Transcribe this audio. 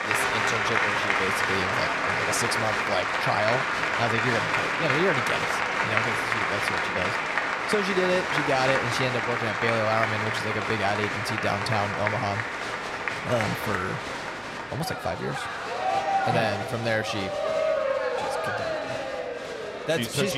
this internship where she would basically it was like it was like a six month like trial. And I was like, you're gonna totally yeah, you're gonna get it, you know, because she that's what she does. So she did it. She got it, and she ended up working at Bailey Lowerman which is like a big ad agency downtown Omaha, um, for almost like five years, and mm-hmm. then from there she. She's continued to go that way. That's so she's, so she's